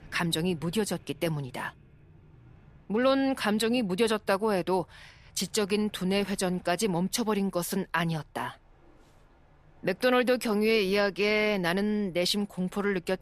감정이 무뎌졌기 때문이다. 물론 감정이 무뎌졌다고 해도 지적인 두뇌회전까지 멈춰버린 것은 아니었다. 맥도널드 경유의 이야기에 나는 내심 공포를